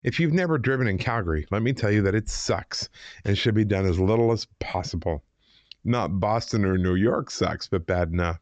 If you've never driven in Calgary, let me tell you that it sucks and should be done as little as possible. Not Boston or New York sucks, but bad enough.